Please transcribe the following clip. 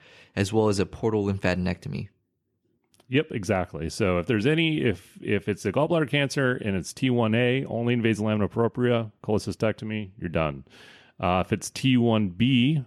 as well as a portal lymphadenectomy. Yep, exactly. So if there's any if if it's a gallbladder cancer and it's T1A, only invades the lamina propria, cholecystectomy, you're done. Uh, if it's T1B,